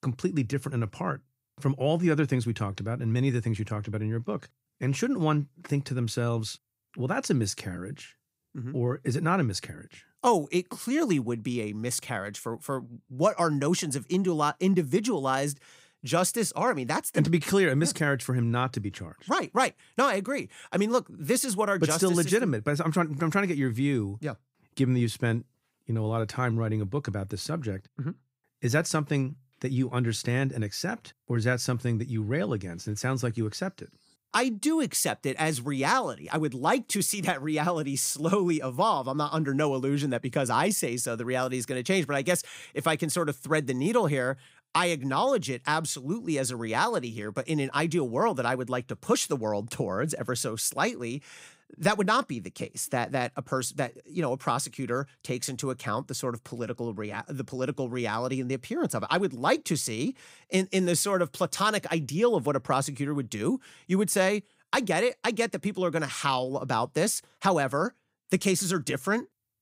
completely different and apart from all the other things we talked about and many of the things you talked about in your book. And shouldn't one think to themselves, well, that's a miscarriage, mm-hmm. or is it not a miscarriage? Oh, it clearly would be a miscarriage for for what our notions of individualized justice are. I mean, that's the- and to be clear, a yeah. miscarriage for him not to be charged. Right. Right. No, I agree. I mean, look, this is what our but justice still legitimate. System. But I'm trying. I'm trying to get your view. Yeah. Given that you have spent. You know, a lot of time writing a book about this subject. Mm-hmm. Is that something that you understand and accept, or is that something that you rail against? And it sounds like you accept it. I do accept it as reality. I would like to see that reality slowly evolve. I'm not under no illusion that because I say so, the reality is going to change. But I guess if I can sort of thread the needle here, I acknowledge it absolutely as a reality here but in an ideal world that I would like to push the world towards ever so slightly that would not be the case that that a person that you know a prosecutor takes into account the sort of political rea- the political reality and the appearance of it I would like to see in in the sort of platonic ideal of what a prosecutor would do you would say I get it I get that people are going to howl about this however the cases are different